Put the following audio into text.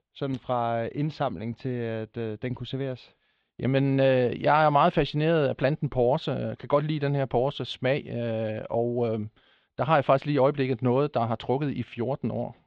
sådan fra indsamling til at den kunne serveres? Jamen, øh, jeg er meget fascineret af planten porse. Jeg kan godt lide den her porse smag, øh, og øh, der har jeg faktisk lige i øjeblikket noget, der har trukket i 14 år.